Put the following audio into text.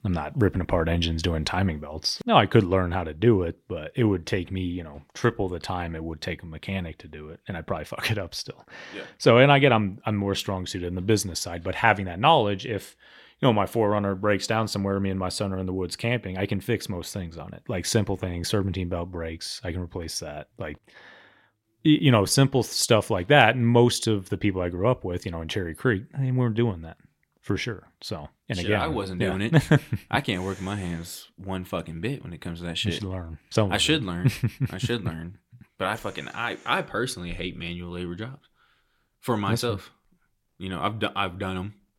I'm not ripping apart engines doing timing belts. No, I could learn how to do it, but it would take me, you know, triple the time it would take a mechanic to do it. And I'd probably fuck it up still. Yeah. So, and I get, I'm, I'm more strong suited in the business side, but having that knowledge, if, you know, my forerunner breaks down somewhere, me and my son are in the woods camping, I can fix most things on it. Like simple things, serpentine belt breaks, I can replace that. Like, you know, simple stuff like that. And most of the people I grew up with, you know, in Cherry Creek, I mean, we're doing that. For sure. So, and sure, again, I wasn't yeah. doing it. I can't work my hands one fucking bit when it comes to that shit. You should learn. Some I reason. should learn. I should learn. But I fucking, I, I personally hate manual labor jobs for myself. You know, I've done, I've done them.